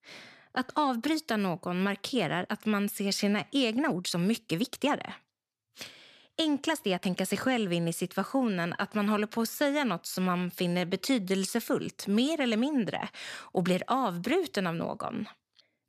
Att avbryta någon markerar att man ser sina egna ord som mycket viktigare. Enklast är att tänka sig själv in i situationen att man håller på att säga något som man finner betydelsefullt mer eller mindre och blir avbruten av någon.